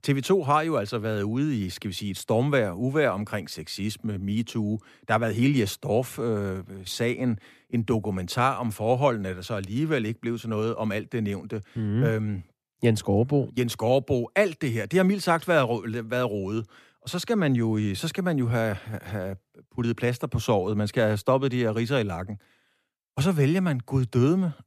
TV2 har jo altså været ude i, skal vi sige, et stormvær, uvær omkring sexisme, MeToo. Der har været hele Jesdorf-sagen, øh, en dokumentar om forholdene, der så alligevel ikke blev så noget om alt det nævnte. Mm. Øhm, Jens Gårdbo. Jens Gårdbo, alt det her. Det har mild sagt været rådet. Og så skal man jo, i, så skal man jo have, have puttet plaster på såret. Man skal have stoppet de her riser i lakken. Og så vælger man Gud døde med